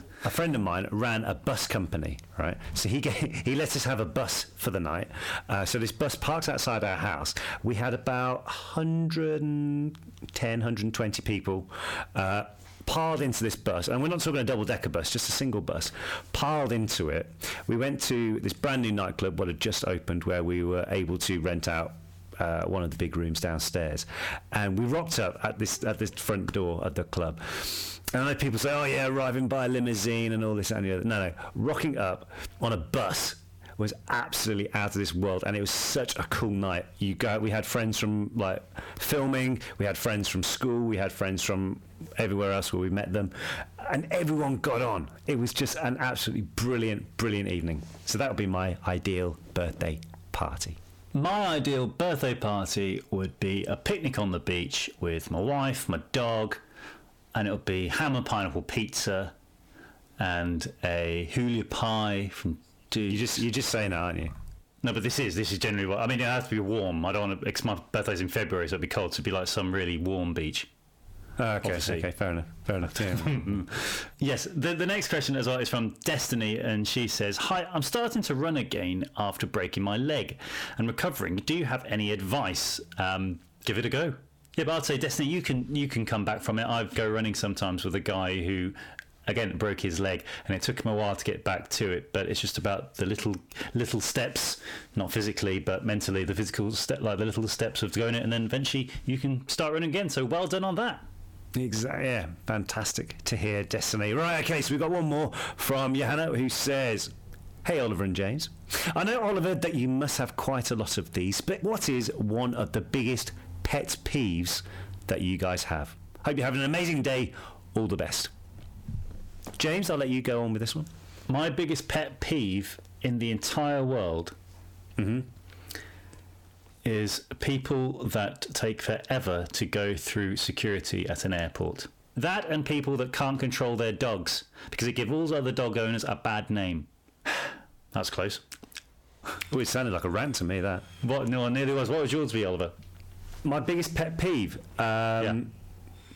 A friend of mine ran a bus company, right? So he gave, he let us have a bus for the night. Uh, so this bus parked outside our house. We had about 110, 120 people. Uh piled into this bus and we're not talking a double decker bus just a single bus piled into it we went to this brand new nightclub what had just opened where we were able to rent out uh, one of the big rooms downstairs and we rocked up at this at this front door of the club and i know people say oh yeah arriving by a limousine and all this and the other no no rocking up on a bus was absolutely out of this world and it was such a cool night You go, we had friends from like filming we had friends from school we had friends from Everywhere else where we met them, and everyone got on. It was just an absolutely brilliant, brilliant evening. So that would be my ideal birthday party. My ideal birthday party would be a picnic on the beach with my wife, my dog, and it would be hammer pineapple pizza and a julia pie from. Duke's. You just you're just saying that, aren't you? No, but this is this is generally what I mean. It has to be warm. I don't want to, because my birthday's in February, so it'd be cold. So be like some really warm beach. Uh, okay. Obviously. Okay. Fair enough. Fair enough. Yeah. yes. The the next question as well is from Destiny, and she says, "Hi, I'm starting to run again after breaking my leg, and recovering. Do you have any advice? um Give it a go. Yeah, but I'll say, Destiny, you can you can come back from it. I go running sometimes with a guy who, again, broke his leg, and it took him a while to get back to it. But it's just about the little little steps, not physically, but mentally. The physical step, like the little steps of going it, and then eventually you can start running again. So well done on that." Exactly, yeah, fantastic to hear, Destiny. Right, okay, so we've got one more from Johanna who says, Hey, Oliver and James. I know, Oliver, that you must have quite a lot of these, but what is one of the biggest pet peeves that you guys have? Hope you're having an amazing day. All the best. James, I'll let you go on with this one. My biggest pet peeve in the entire world. hmm. Is people that take forever to go through security at an airport. That and people that can't control their dogs because it gives all those other dog owners a bad name. That's close. it sounded like a rant to me, that. What, no, I nearly was. What was yours be, you, Oliver? My biggest pet peeve. um yeah.